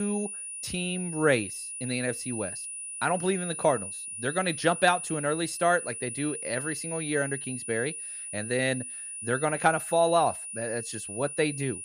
race in the NFC West. I don't believe in the Cardinals. They're going to jump out to an early start, like they do every single year under Kingsbury, and then they're going to kind of fall off. That's just what they do